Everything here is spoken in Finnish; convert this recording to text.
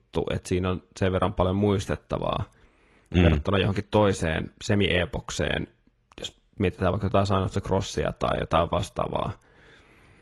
että siinä on sen verran paljon muistettavaa mm. verrattuna johonkin toiseen semi epokseen jos mietitään vaikka jotain sanoista crossia tai jotain vastaavaa